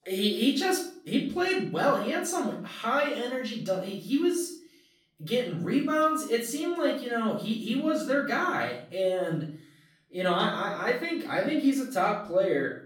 he, he, he just... He played well. He had some high-energy... He was... Getting rebounds, it seemed like you know he he was their guy, and you know I, I, I think I think he's a top player,